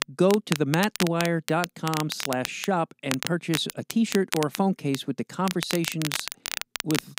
go to themattwdwyer.com slash shop and purchase a t-shirt or a phone case with the conversations with